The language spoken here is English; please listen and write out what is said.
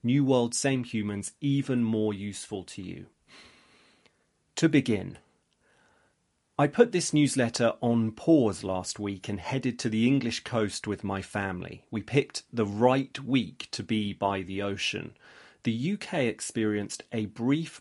New World Same Humans even more useful to you. To begin, I put this newsletter on pause last week and headed to the English coast with my family. We picked the right week to be by the ocean. The UK experienced a brief